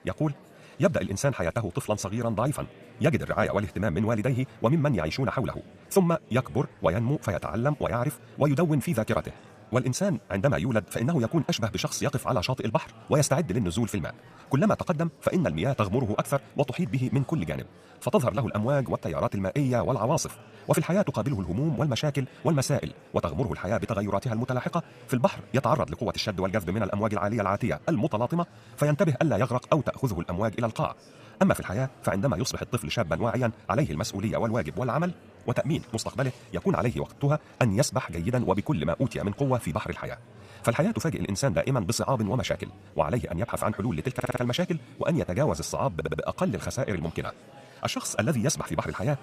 يقول: يبدأ الإنسان حياته طفلاً صغيراً ضعيفاً، يجد الرعاية والاهتمام من والديه وممن يعيشون حوله، ثم يكبر وينمو فيتعلم ويعرف. ويدون في ذاكرته والانسان عندما يولد فانه يكون اشبه بشخص يقف على شاطئ البحر ويستعد للنزول في الماء كلما تقدم فان المياه تغمره اكثر وتحيط به من كل جانب فتظهر له الامواج والتيارات المائيه والعواصف وفي الحياه تقابله الهموم والمشاكل والمسائل وتغمره الحياه بتغيراتها المتلاحقه في البحر يتعرض لقوه الشد والجذب من الامواج العاليه العاتيه المتلاطمه فينتبه الا يغرق او تاخذه الامواج الى القاع اما في الحياه فعندما يصبح الطفل شابا واعيا عليه المسؤوليه والواجب والعمل وتامين مستقبله يكون عليه وقتها ان يسبح جيدا وبكل ما اوتي من قوه في بحر الحياه فالحياه تفاجئ الانسان دائما بصعاب ومشاكل وعليه ان يبحث عن حلول لتلك المشاكل وان يتجاوز الصعاب باقل الخسائر الممكنه الشخص الذي يسبح في بحر الحياه